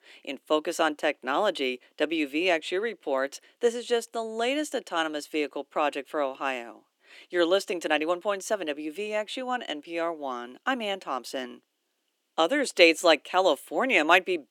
In Focus on Technology, WVXU reports this is just the latest autonomous vehicle project for Ohio. You're listening to 91.7 WVXU on NPR One. I'm Ann Thompson. Other states like California might be